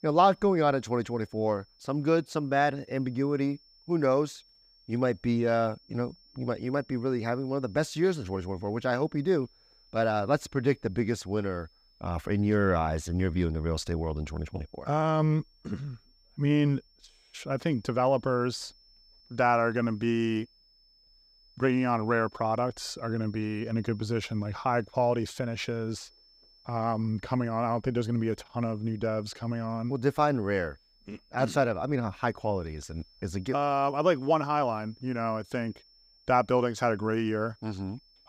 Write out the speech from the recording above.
know, a lot going on in 2024. Some good, some bad, ambiguity. Who knows? You might be. Uh, you know. You might. You might be really having one of the best years in 2024, which I hope you do. But uh, let's predict the biggest winner. Uh, in your eyes, in your view, in the real estate world in 2024. Um, I mean, I think developers that are going to be bringing on rare products are going to be in a good position, like high quality finishes um, coming on. I don't think there's going to be a ton of new devs coming on. Well, define rare. Outside of, I mean, high qualities and is, an, is a gift. Uh I like one high line. You know, I think that building's had a great year,